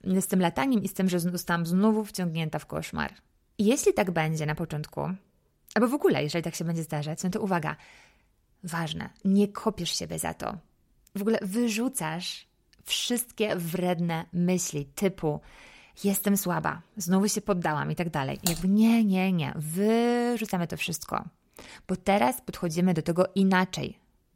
z tym lataniem i z tym, że zostałam znowu wciągnięta w koszmar. jeśli tak będzie na początku, albo w ogóle jeżeli tak się będzie zdarzać, no to uwaga. Ważne, nie kopiesz siebie za to. W ogóle wyrzucasz wszystkie wredne myśli, typu jestem słaba, znowu się poddałam i tak dalej. Jakby nie, nie, nie, wyrzucamy to wszystko. Bo teraz podchodzimy do tego inaczej.